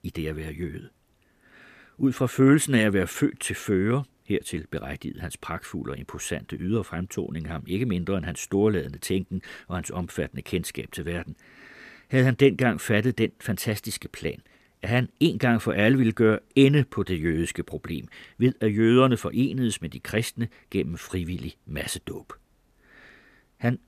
i det at være jøde. Ud fra følelsen af at være født til fører, hertil berettigede hans pragtfulde og imposante ydre fremtoning ham ikke mindre end hans storladende tænken og hans omfattende kendskab til verden, havde han dengang fattet den fantastiske plan, at han en gang for alle ville gøre ende på det jødiske problem, ved at jøderne forenedes med de kristne gennem frivillig massedop. Han,